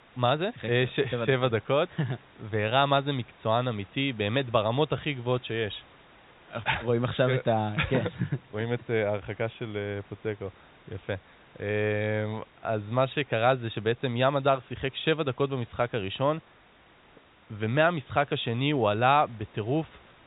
דק. מה זה? שבע, שבע דקות, והראה מה זה מקצוען אמיתי, באמת ברמות הכי גבוהות שיש. רואים עכשיו את ה... כן. רואים את ההרחקה של פוצקו. יפה. אז מה שקרה זה שבעצם ים הדר שיחק 7 דקות במשחק הראשון, ומהמשחק השני הוא עלה בטירוף